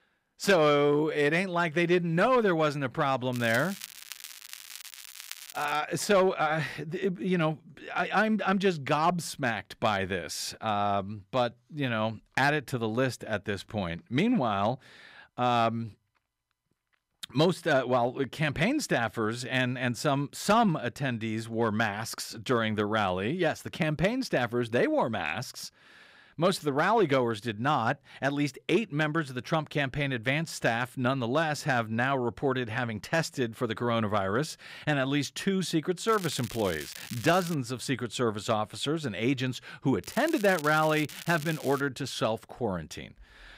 So it ain't like they didn't know there wasn't a problem there. Uh, so uh, you know, I, I'm I'm just gobsmacked by this. Um, but you know, add it to the list at this point. Meanwhile. Um, most uh, while well, campaign staffers and and some some attendees wore masks during the rally yes the campaign staffers they wore masks Most of the rally goers did not at least eight members of the Trump campaign advance staff nonetheless have now reported having tested for the coronavirus and at least two secret service employees dozens of secret service officers and agents who attended that rally have been ordered to self- quarantine.